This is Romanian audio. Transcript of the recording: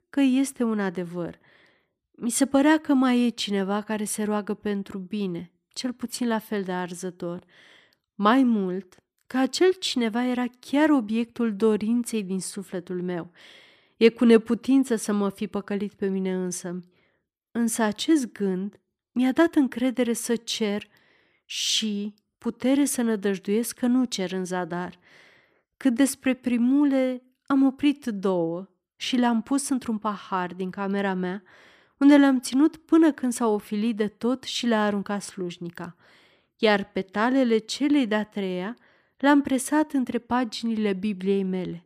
că este un adevăr. Mi se părea că mai e cineva care se roagă pentru bine, cel puțin la fel de arzător. Mai mult, că acel cineva era chiar obiectul dorinței din sufletul meu. E cu neputință să mă fi păcălit pe mine însă. Însă acest gând mi-a dat încredere să cer și putere să nădăjduiesc că nu cer în zadar. Cât despre primule am oprit două și le-am pus într-un pahar din camera mea, unde le-am ținut până când s-au ofilit de tot și le-a aruncat slujnica, iar petalele celei de-a treia le-am presat între paginile Bibliei mele.